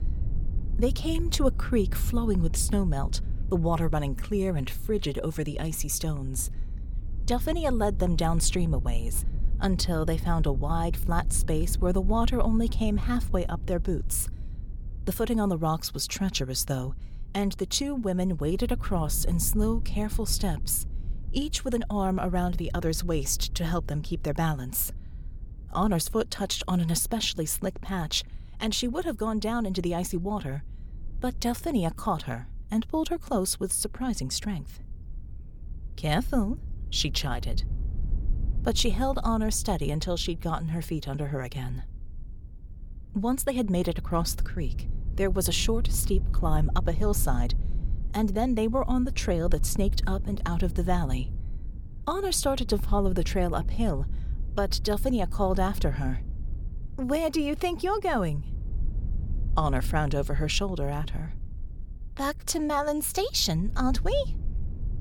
They came to a creek flowing with snowmelt, the water running clear and frigid over the icy stones. Delphinia led them downstream a ways, until they found a wide, flat space where the water only came halfway up their boots- the footing on the rocks was treacherous, though, and the two women waded across in slow, careful steps, each with an arm around the other's waist to help them keep their balance. Honor's foot touched on an especially slick patch, and she would have gone down into the icy water, but Delphinia caught her and pulled her close with surprising strength. Careful, she chided. But she held Honor steady until she'd gotten her feet under her again. Once they had made it across the creek, there was a short, steep climb up a hillside, and then they were on the trail that snaked up and out of the valley. Honor started to follow the trail uphill, but Delphinia called after her. Where do you think you're going? Honor frowned over her shoulder at her. Back to Malin Station, aren't we?